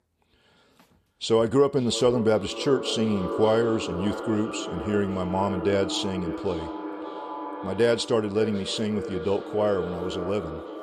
So I grew up in the Southern Baptist Church singing in choirs and youth groups and hearing my mom and dad sing and play. My dad started letting me sing with the adult choir when I was 11.